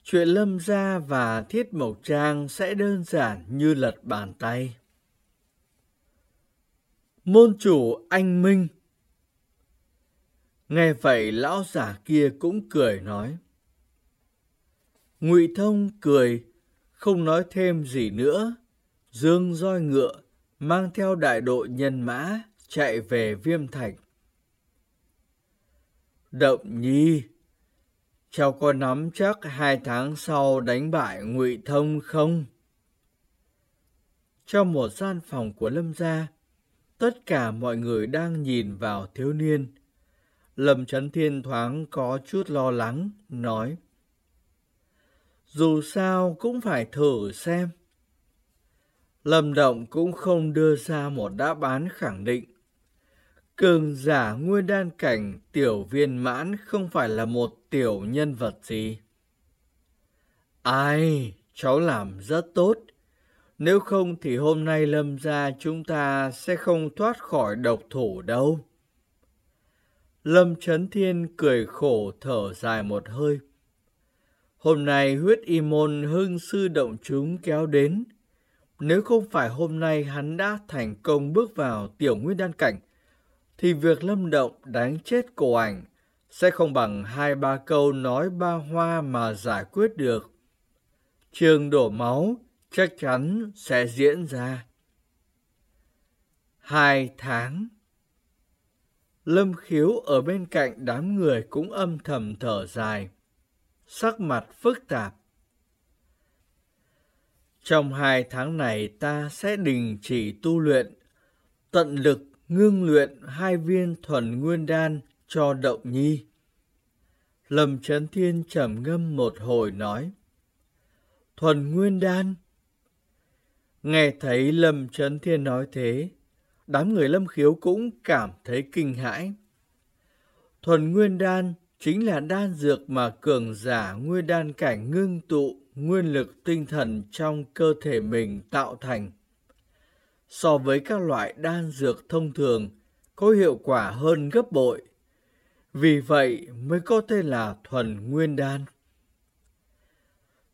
chuyện Lâm Gia và Thiết Mộc Trang sẽ đơn giản như lật bàn tay. Môn chủ Anh Minh. Nghe vậy lão giả kia cũng cười nói. Ngụy Thông cười, không nói thêm gì nữa, dương roi ngựa, mang theo đại đội nhân mã chạy về Viêm Thành. Động Nhi cháu có nắm chắc hai tháng sau đánh bại ngụy thông không trong một gian phòng của lâm gia tất cả mọi người đang nhìn vào thiếu niên lâm trấn thiên thoáng có chút lo lắng nói dù sao cũng phải thử xem lâm động cũng không đưa ra một đáp án khẳng định cường giả nguyên đan cảnh tiểu viên mãn không phải là một tiểu nhân vật gì ai cháu làm rất tốt nếu không thì hôm nay lâm gia chúng ta sẽ không thoát khỏi độc thủ đâu lâm trấn thiên cười khổ thở dài một hơi Hôm nay huyết y môn hưng sư động chúng kéo đến. Nếu không phải hôm nay hắn đã thành công bước vào tiểu nguyên đan cảnh, thì việc lâm động đáng chết của ảnh sẽ không bằng hai ba câu nói ba hoa mà giải quyết được. Trường đổ máu chắc chắn sẽ diễn ra. Hai tháng. Lâm khiếu ở bên cạnh đám người cũng âm thầm thở dài, sắc mặt phức tạp. Trong hai tháng này ta sẽ đình chỉ tu luyện, tận lực ngưng luyện hai viên thuần nguyên đan cho động nhi. Lâm Trấn Thiên trầm ngâm một hồi nói thuần nguyên đan. Nghe thấy Lâm Trấn Thiên nói thế, đám người Lâm Khiếu cũng cảm thấy kinh hãi. Thuần nguyên đan chính là đan dược mà cường giả nguyên đan cảnh ngưng tụ nguyên lực tinh thần trong cơ thể mình tạo thành. So với các loại đan dược thông thường, có hiệu quả hơn gấp bội, vì vậy mới có tên là thuần nguyên đan.